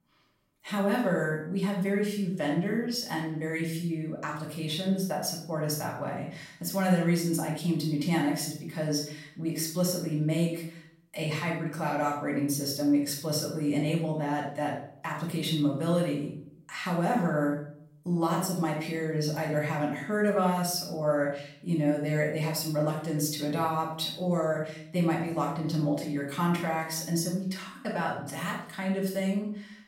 However, we have very few vendors and very few applications that support us that way. That's one of the reasons I came to Nutanix, is because we explicitly make a hybrid cloud operating system. We explicitly enable that, that application mobility. However, lots of my peers either haven't heard of us or, you know, they're they have some reluctance to adopt, or they might be locked into multi-year contracts. And so we talk about that kind of thing